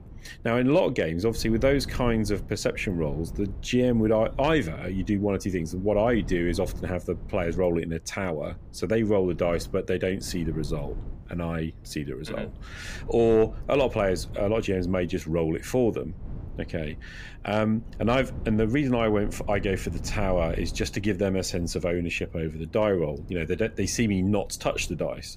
now, in a lot of games, obviously, with those kinds of perception rolls, the GM would either you do one or two things. What I do is often have the players roll it in a tower, so they roll the dice, but they don't see the result, and I see the result. Mm-hmm. Or a lot of players, a lot of GMs may just roll it for them. Okay, um, and I've and the reason I went, for, I go for the tower is just to give them a sense of ownership over the die roll. You know, they don't, they see me not touch the dice,